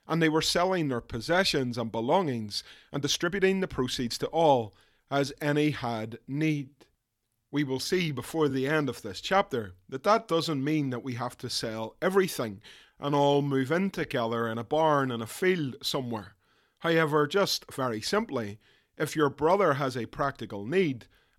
and they were selling their possessions and belongings and distributing the proceeds to all as any had need we will see before the end of this chapter that that doesn't mean that we have to sell everything and all move in together in a barn and a field somewhere however just very simply if your brother has a practical need